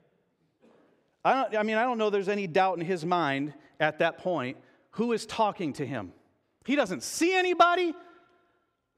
I, don't, I mean, I don't know there's any doubt in his mind at that point who is talking to him. He doesn't see anybody,